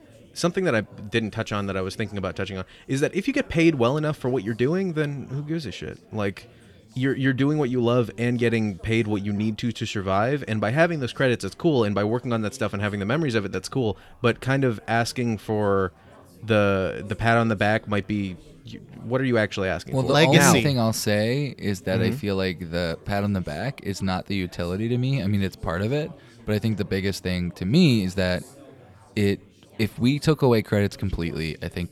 something that I didn't touch on that I was thinking about touching on is that if you get paid well enough for what you're doing, then who gives a shit? Like you're, you're doing what you love and getting paid what you need to, to survive. And by having those credits, it's cool. And by working on that stuff and having the memories of it, that's cool. But kind of asking for the, the pat on the back might be, you, what are you actually asking? Well, for? the like only out. thing I'll say is that mm-hmm. I feel like the pat on the back is not the utility to me. I mean, it's part of it, but I think the biggest thing to me is that it, if we took away credits completely, I think